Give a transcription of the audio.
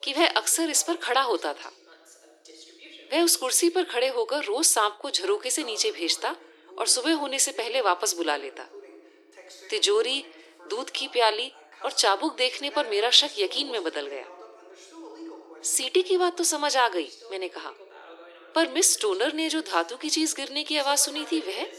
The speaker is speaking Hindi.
कि वह अक्सर इस पर खड़ा होता था वह उस कुर्सी पर खड़े होकर रोज सांप को झरोके से नीचे भेजता और सुबह होने से पहले वापस बुला लेता तिजोरी दूध की प्याली और चाबुक देखने पर मेरा शक यकीन में बदल गया सीटी की बात तो समझ आ गई मैंने कहा पर मिस स्टोनर ने जो धातु की चीज गिरने की आवाज सुनी थी वह